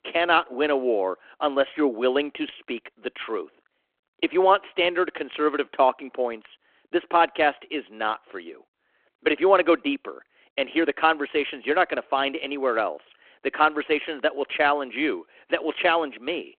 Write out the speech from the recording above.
cannot win a war unless you're willing to speak the truth. If you want standard conservative talking points, this podcast is not for you. But if you want to go deeper, and hear the conversations you're not going to find anywhere else, the conversations that will challenge you, that will challenge me.